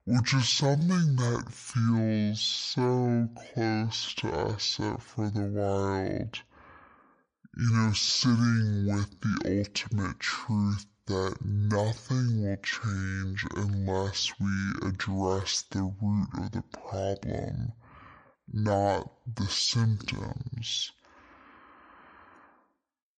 which is something that feels so close to us at For the Wild, you know, sitting with the ultimate truth that nothing will change unless we address the root of the problem, not the symptoms.